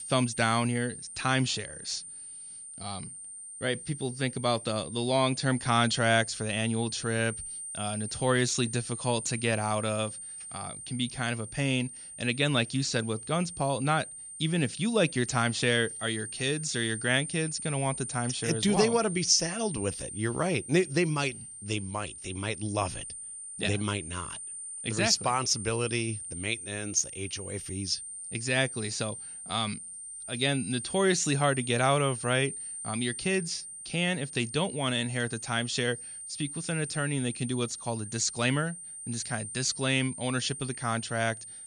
thumbs down here is timeshares. Um, right? People think about the, the long term contracts for the annual trip, uh, notoriously difficult to get out of, uh, can be kind of a pain. And again, like you said with guns, Paul, not even if you like your timeshare, are your kids or your grandkids going to want the timeshare? Do as they well? want to be saddled with it? You're right. They, they might, they might, they might love it, yeah. they might not. Exactly. The responsibility, the maintenance, the HOA fees. Exactly. So, um, again, notoriously hard to get out of. Right. Um, your kids can, if they don't want to inherit the timeshare, speak with an attorney and they can do what's called a disclaimer and just kind of disclaim ownership of the contract